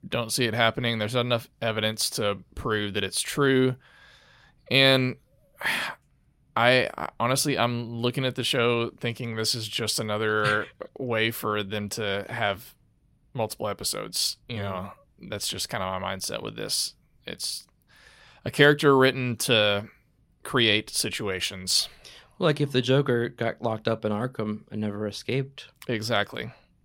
don't see it happening. There's not enough evidence to prove that it's true. And. I honestly, I'm looking at the show thinking this is just another way for them to have multiple episodes. You know, mm. that's just kind of my mindset with this. It's a character written to create situations. Like if the Joker got locked up in Arkham and never escaped. Exactly.